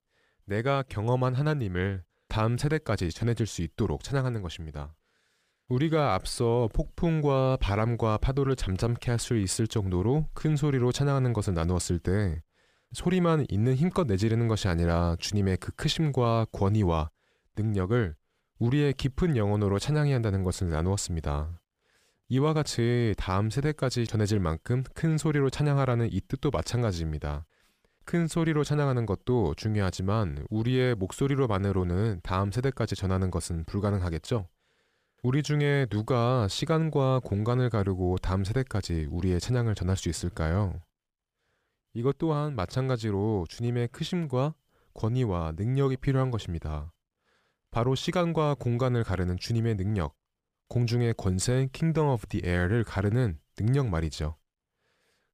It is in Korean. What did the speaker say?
내가 경험한 하나님을 다음 세대까지 전해질 수 있도록 찬양하는 것입니다. 우리가 앞서 폭풍과 바람과 파도를 잠잠케 할수 있을 정도로 큰 소리로 찬양하는 것을 나누었을 때, 소리만 있는 힘껏 내지르는 것이 아니라 주님의 그 크심과 권위와 능력을 우리의 깊은 영혼으로 찬양해야 한다는 것을 나누었습니다. 이와 같이 다음 세대까지 전해질 만큼 큰 소리로 찬양하라는 이 뜻도 마찬가지입니다. 큰 소리로 찬양하는 것도 중요하지만 우리의 목소리로만으로는 다음 세대까지 전하는 것은 불가능하겠죠? 우리 중에 누가 시간과 공간을 가르고 다음 세대까지 우리의 찬양을 전할 수 있을까요? 이것 또한 마찬가지로 주님의 크심과 권위와 능력이 필요한 것입니다. 바로 시간과 공간을 가르는 주님의 능력. 공중의 권세인 킹덤 오브 디 에어를 가르는 능력 말이죠.